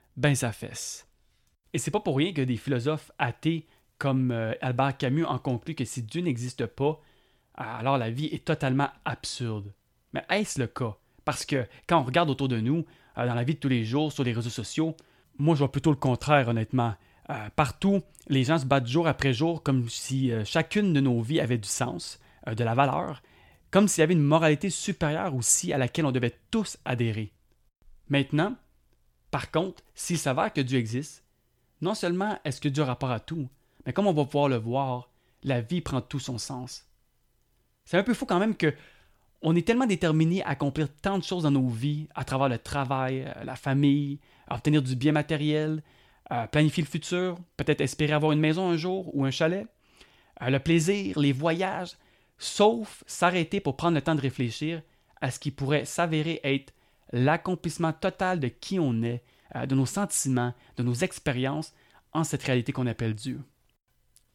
ben ça fesse. Et c'est pas pour rien que des philosophes athées comme euh, Albert Camus ont conclu que si Dieu n'existe pas, alors la vie est totalement absurde. Mais est-ce le cas Parce que quand on regarde autour de nous, euh, dans la vie de tous les jours, sur les réseaux sociaux, moi je vois plutôt le contraire, honnêtement. Partout, les gens se battent jour après jour comme si chacune de nos vies avait du sens, de la valeur, comme s'il y avait une moralité supérieure aussi à laquelle on devait tous adhérer. Maintenant, par contre, s'il s'avère que Dieu existe, non seulement est ce que Dieu a rapport à tout, mais comme on va pouvoir le voir, la vie prend tout son sens. C'est un peu fou quand même que on est tellement déterminé à accomplir tant de choses dans nos vies, à travers le travail, la famille, à obtenir du bien matériel, planifier le futur, peut-être espérer avoir une maison un jour ou un chalet, le plaisir, les voyages, sauf s'arrêter pour prendre le temps de réfléchir à ce qui pourrait s'avérer être l'accomplissement total de qui on est, de nos sentiments, de nos expériences en cette réalité qu'on appelle Dieu.